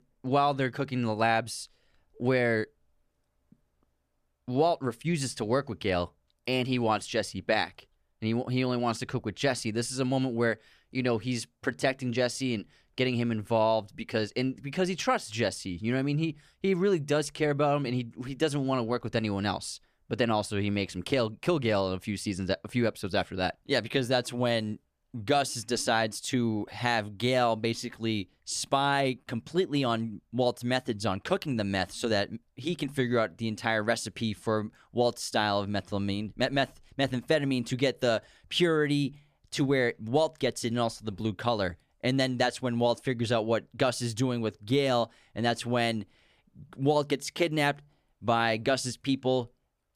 while they're cooking the labs where Walt refuses to work with Gale, and he wants Jesse back, and he he only wants to cook with Jesse. This is a moment where you know he's protecting Jesse and getting him involved because and because he trusts Jesse. You know, what I mean, he he really does care about him, and he he doesn't want to work with anyone else. But then also he makes him kill kill Gale a few seasons a few episodes after that. Yeah, because that's when. Gus decides to have Gail basically spy completely on Walt's methods on cooking the meth so that he can figure out the entire recipe for Walt's style of methamphetamine to get the purity to where Walt gets it and also the blue color. And then that's when Walt figures out what Gus is doing with Gale. And that's when Walt gets kidnapped by Gus's people.